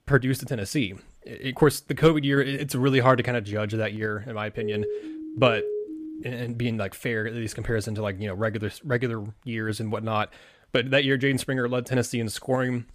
produced in Tennessee. It, it, of course the COVID year it, it's really hard to kind of judge that year in my opinion. But and, and being like fair, at least comparison to like, you know, regular regular years and whatnot. But that year, Jaden Springer led Tennessee in scoring,